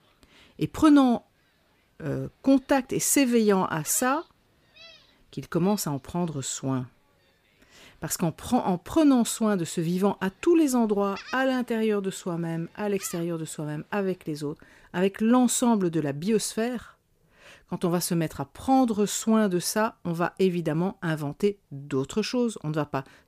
Et prenant euh, contact et s'éveillant à ça, qu'il commence à en prendre soin. Parce qu'en prend, en prenant soin de ce vivant à tous les endroits, à l'intérieur de soi-même, à l'extérieur de soi-même, avec les autres, avec l'ensemble de la biosphère, quand on va se mettre à prendre soin de ça, on va évidemment inventer d'autres choses. On ne va pas